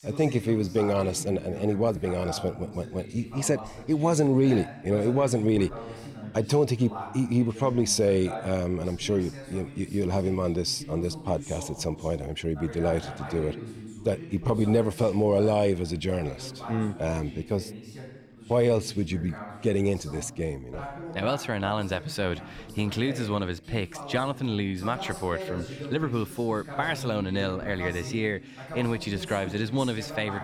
I think if he was being honest, and and, and he was being honest, when, when, when he, he said it wasn't really, you know, it wasn't really, I don't think he, he, he would probably say, um, and I'm sure you, you, you'll you have him on this, on this podcast at some point, I'm sure he'd be delighted to do it, that he probably never felt more alive as a journalist. Mm. Um, because why else would you be getting into this game, you know? Now, elsewhere in Allen's episode, he includes as one of his picks Jonathan Liu's match report from Liverpool four Barcelona nil earlier this year, in which he describes it as one of his